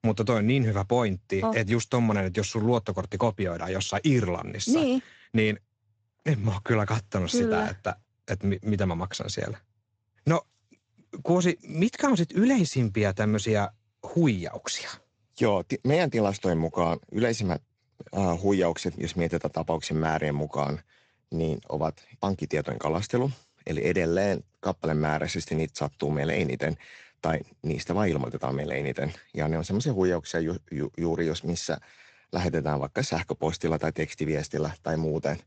Mutta toi on niin hyvä pointti, oh. että just tommonen, että jos sun luottokortti kopioidaan jossain Irlannissa, niin, niin, niin mä oon kyllä kattonut kyllä. sitä, että, että m- mitä mä maksan siellä. No Kuosi, mitkä on sitten yleisimpiä tämmöisiä huijauksia? Joo, ti- meidän tilastojen mukaan yleisimmät. Huijaukset, jos mietitään tapauksen määrien mukaan, niin ovat pankkitietojen kalastelu. Eli edelleen kappaleen määräisesti niitä sattuu meille eniten tai niistä vaan ilmoitetaan meille eniten. Ja ne on semmoisia huijauksia ju- ju- juuri, jos missä lähetetään vaikka sähköpostilla tai tekstiviestillä tai muuten